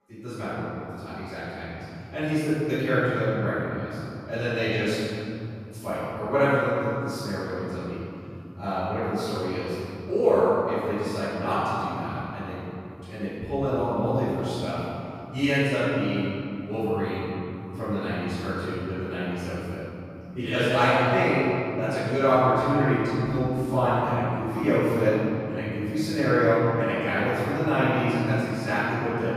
It doesn't matter what what the t- exact time is. And he's the, the character that we recognize. And then they just fight or whatever the the, the scenario ends up being, um, whatever the story is. Or if they decide not to do that and they and they pull in all the multiverse stuff, he ends up being Wolverine from the 90s cartoon with the 90s outfit. Because yeah. I think that's a good opportunity to poke fun at a goofy outfit and a goofy scenario and a guy that's from the 90s and that's exactly what